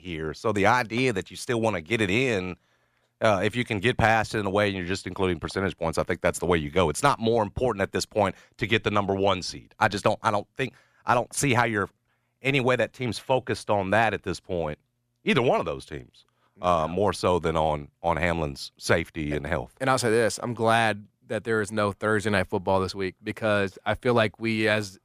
here. So the idea that you still want to get it in, uh, if you can get past it in a way and you're just including percentage points, I think that's the way you go. It's not more important at this point to get the number one seed. I just don't, I don't think, I don't see how you're, any way that team's focused on that at this point, either one of those teams, uh, no. more so than on, on Hamlin's safety and, and health. And I'll say this I'm glad that there is no Thursday night football this week because I feel like we as,